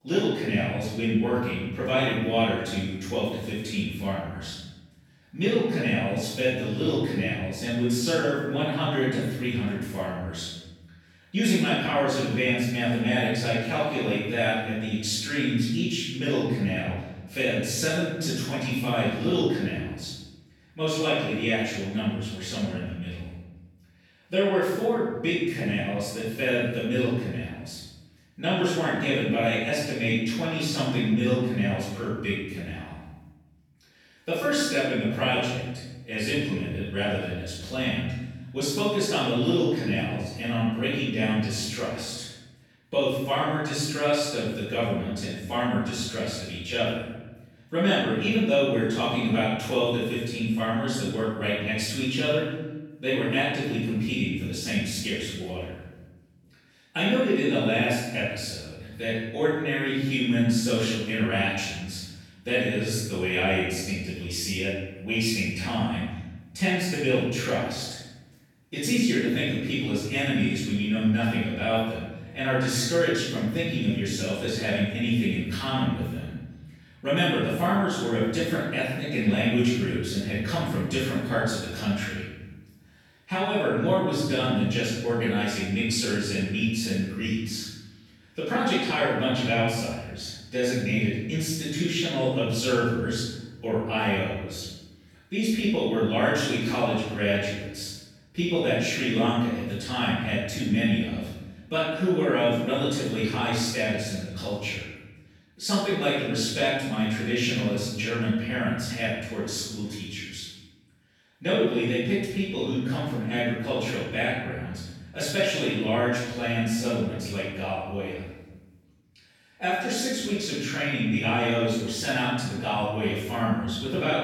Little canals, when working, provided water to 12 to 15 farmers. Middle canals fed the little canals and would serve 100 to 300 farmers. Using my powers of advanced mathematics, I calculate that at the extremes each middle canal Fed 7 to 25 little canals. Most likely the actual numbers were somewhere in the middle. There were four big canals that fed the middle canals. Numbers weren't given, but I estimate 20 something middle canals per big canal. The first step in the project, as implemented rather than as planned, was focused on the little canals and on breaking down distrust, both farmer distrust of the government and farmer distrust of each other. Remember, even though we're talking about 12 to 15 farmers that work right next to each other, they were actively competing for the same scarce water. I noted in the last episode that ordinary human social interactions, that is, the way I instinctively see it, wasting time, tends to build trust. It's easier to think of people as enemies when you know nothing about them and are discouraged from thinking of yourself as having anything in common with them. Remember, the farmers were of different ethnic and language groups and had come from different parts of the country. However, more was done than just organizing mixers and meets and greets. The project hired a bunch of outsiders, designated Institutional Observers, or IOs. These people were largely college graduates, people that Sri Lanka at the time had too many of, but who were of relatively high status in the culture. Something like the respect my traditionalist German parents had towards school teachers. Notably, they picked people who'd come from agricultural backgrounds, especially large planned settlements like Gal Oya. After six weeks of training, the IOs were sent out to the Gal Oya farmers, with about